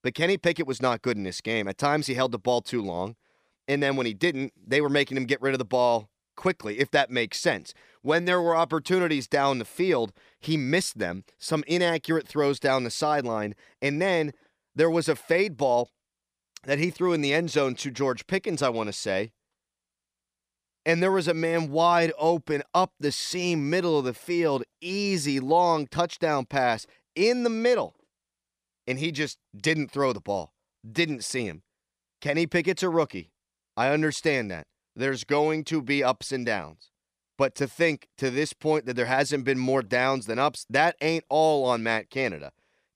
but Kenny Pickett was not good in this game. At times he held the ball too long. And then when he didn't, they were making him get rid of the ball quickly, if that makes sense. When there were opportunities down the field, he missed them. Some inaccurate throws down the sideline. And then there was a fade ball that he threw in the end zone to George Pickens, I want to say. And there was a man wide open up the seam, middle of the field, easy, long touchdown pass in the middle. And he just didn't throw the ball, didn't see him. Kenny Pickett's a rookie. I understand that. There's going to be ups and downs. But to think to this point that there hasn't been more downs than ups, that ain't all on Matt Canada.